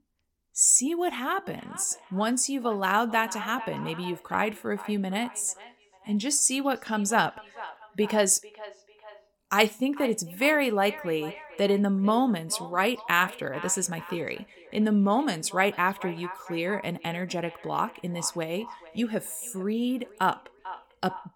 see what happens once you've allowed that to happen. Maybe you've cried for a few minutes and just see what comes up because I think that it's very likely. That in the moments right after, this is my theory, in the moments right after you clear an energetic block in this way, you have freed up a